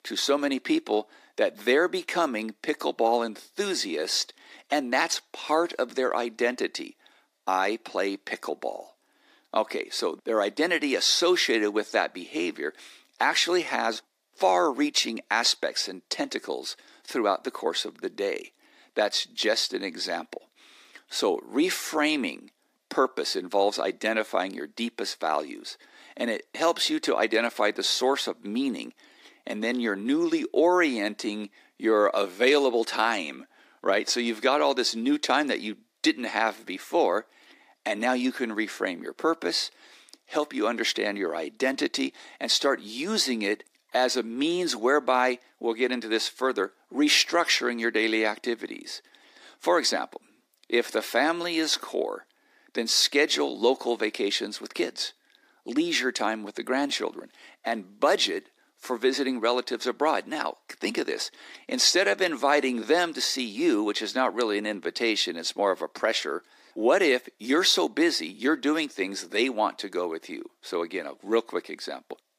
to so many people that they're becoming pickleball enthusiasts, and that's part of their identity. I play pickleball. Okay, so their identity associated with that behavior actually has far reaching aspects and tentacles throughout the course of the day. That's just an example. So, reframing purpose involves identifying your deepest values, and it helps you to identify the source of meaning. And then you're newly orienting your available time, right? So, you've got all this new time that you didn't have before. And now you can reframe your purpose, help you understand your identity, and start using it as a means whereby we'll get into this further restructuring your daily activities. For example, if the family is core, then schedule local vacations with kids, leisure time with the grandchildren, and budget for visiting relatives abroad. Now, think of this instead of inviting them to see you, which is not really an invitation, it's more of a pressure. What if you're so busy, you're doing things they want to go with you? So, again, a real quick example.